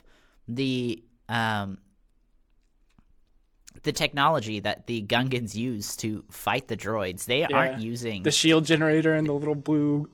the um the technology that the gungans use to fight the droids they yeah. aren't using the shield generator and the little blue